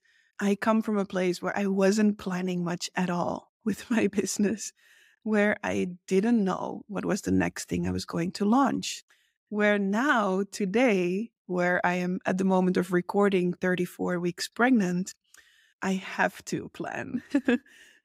I come from a place where I wasn't planning much at all with my business, where I didn't know what was the next thing I was going to launch. Where now, today, where I am at the moment of recording 34 weeks pregnant, I have to plan,